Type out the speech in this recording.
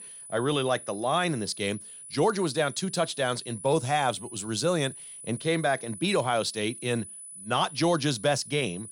I really like the line in this game. Georgia was down two touchdowns in both halves, but was resilient and came back and beat Ohio State in. Not Georgia's best game,